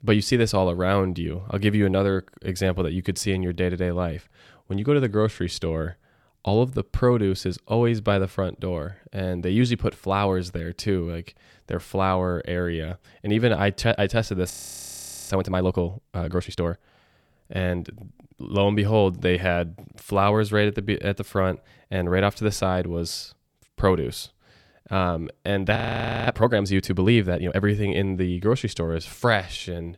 but you see this all around you i'll give you another example that you could see in your day-to-day life when you go to the grocery store all of the produce is always by the front door and they usually put flowers there too like their flower area and even i, te- I tested this i went to my local uh, grocery store and lo and behold they had flowers right at the be- at the front and right off to the side was produce um, and that programs you to believe that you know everything in the grocery store is fresh and